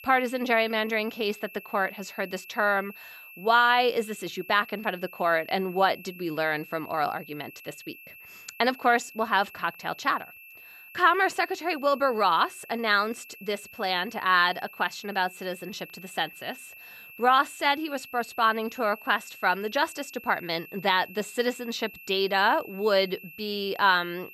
Partisan gerrymandering case that the court has heard this term. Why is this issue back in front of the court? And what did we learn from oral argument this week? And of course, we'll have cocktail chatter. Commerce Secretary Wilbur Ross announced this plan to add a question about citizenship to the census. Ross said he was responding to a request from the Justice Department that the citizenship data would be um,